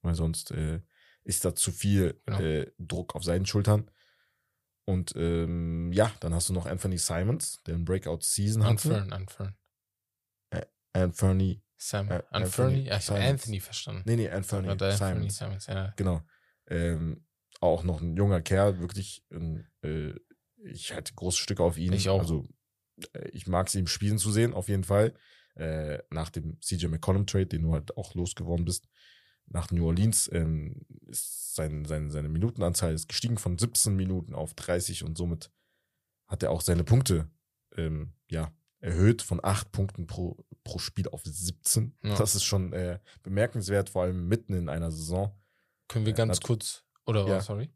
weil sonst äh, ist da zu viel ja. äh, Druck auf seinen Schultern. Und, ähm, ja, dann hast du noch Anthony Simons, der in Breakout Season hat. Anthony, Anthony. Anthony. Anthony, Anthony, ich Anthony verstanden. Nee, nee, Simons. Anthony. Simons, ja. Genau. Ähm, auch noch ein junger Kerl, wirklich, ein, äh, ich hatte große Stücke auf ihn. Ich auch. Also, ich mag sie im Spielen zu sehen, auf jeden Fall. Äh, nach dem CJ McCollum Trade, den du halt auch losgeworden bist. Nach New Orleans ähm, ist sein, sein, seine Minutenanzahl ist gestiegen von 17 Minuten auf 30 und somit hat er auch seine Punkte ähm, ja erhöht von 8 Punkten pro pro Spiel auf 17. Ja. Das ist schon äh, bemerkenswert vor allem mitten in einer Saison können wir äh, ganz nat- kurz oder oh, ja. sorry